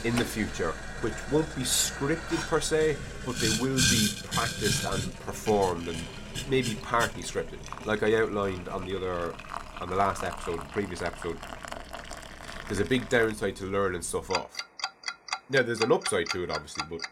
in the future which won't be scripted per se, but they will be practiced and performed and maybe partly scripted like i outlined on the other on the last episode the previous episode there's a big downside to learning stuff off now there's an upside to it obviously but